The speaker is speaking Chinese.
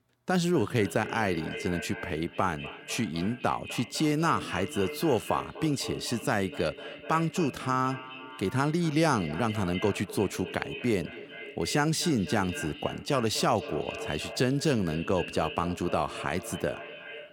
但是如果可以在爱里真的去陪伴、去引导、去接纳孩子的做法，并且是在一个帮助他、给他力量，让他能够去做出改变，我相信这样子管教的效果，才是真正能够比较帮助到孩子的。